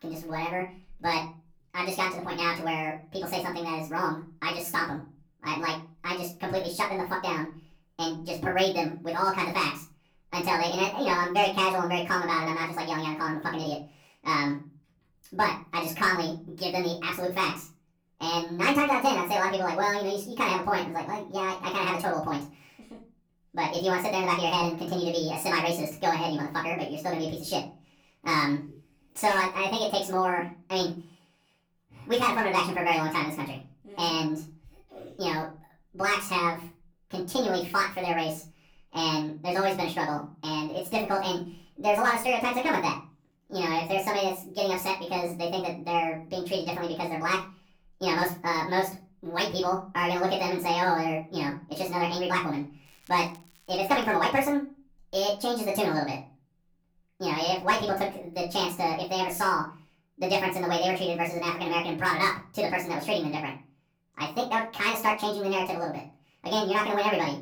and just whatever. But I've just gotten to the point now to where people say something that is wrong, I just stomp them. And I, like I just completely shut them the fuck down and just berate them with all kinds of facts until they and I you know, I'm very casual, I'm very calm about it. I'm not just like yelling at him calling him a fucking idiot. Um but I just calmly give them the absolute facts, and nine times out of ten, I'd say a lot of people are like, well, you know, you you kind of have a point. I was like, well, yeah, I I kind of have a total point. but if you want to sit there in the back of your head and continue to be a semi-racist, go ahead, you motherfucker. But you're still gonna be a piece of shit. Um, so I I think it takes more. I mean. We've had affirmative action for a very long time in this country, mm. and you know, blacks have continually fought for their race, and there's always been a struggle, and it's difficult, and there's a lot of stereotypes that come with that. You know, if there's somebody that's getting upset because they think that they're being treated differently because they're black, you know, most uh, most white people are going to look at them and say, "Oh, they're, you know, it's just another angry black woman." But if it's coming from a white person, it changes the tune a little bit. You know, if white people took the chance to if they ever saw the difference in the way they were treated versus an African American and brought it up to the person that was treating them different, I think that would kind of start changing the narrative a little bit. Again, you're not going to win everybody